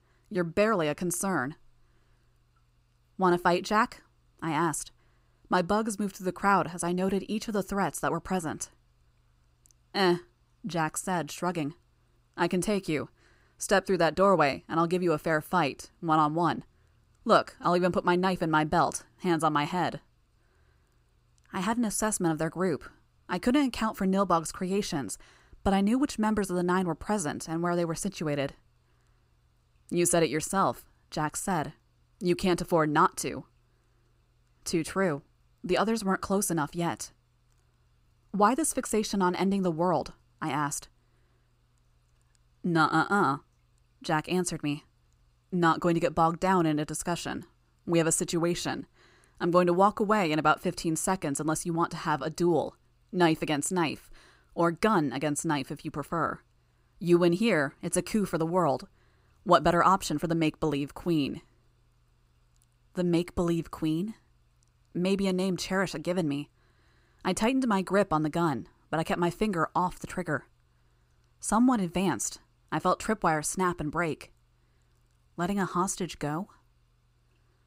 You're barely a concern. Want to fight, Jack? I asked. My bugs moved through the crowd as I noted each of the threats that were present. Eh, Jack said, shrugging. I can take you. Step through that doorway, and I'll give you a fair fight, one on one. Look, I'll even put my knife in my belt, hands on my head. I had an assessment of their group. I couldn't account for Nilbog's creations, but I knew which members of the nine were present and where they were situated. You said it yourself, Jack said. You can't afford not to. Too true. The others weren't close enough yet. Why this fixation on ending the world? I asked. Nah uh-uh. Jack answered me. Not going to get bogged down in a discussion. We have a situation. I'm going to walk away in about 15 seconds unless you want to have a duel. Knife against knife. Or gun against knife if you prefer. You win here. It's a coup for the world. What better option for the make believe queen? The make believe queen? Maybe a name Cherish had given me. I tightened my grip on the gun, but I kept my finger off the trigger. Someone advanced. I felt tripwire snap and break. Letting a hostage go?